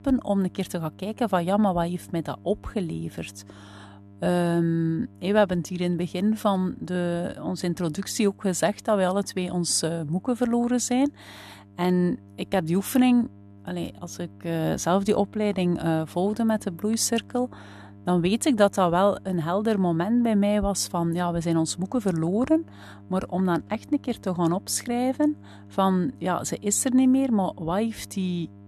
om een keer te gaan kijken van, ja, maar wat heeft mij dat opgeleverd? Um, hey, we hebben het hier in het begin van de, onze introductie ook gezegd, dat wij alle twee ons uh, moeken verloren zijn. En ik heb die oefening, allez, als ik uh, zelf die opleiding uh, volgde met de Bloeicirkel, dan weet ik dat dat wel een helder moment bij mij was van, ja, we zijn ons moeken verloren. Maar om dan echt een keer te gaan opschrijven van, ja, ze is er niet meer, maar wat heeft die